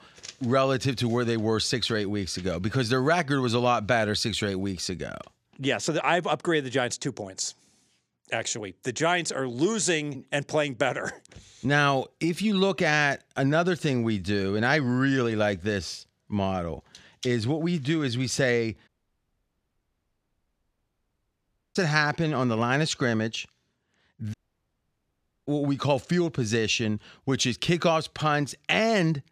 relative to where they were six or eight weeks ago? Because their record was a lot better six or eight weeks ago. Yeah. So, the, I've upgraded the Giants two points, actually. The Giants are losing and playing better. Now, if you look at another thing we do, and I really like this model, is what we do is we say, snaps that happen on the line of scrimmage then what we call field position which is kickoffs punts and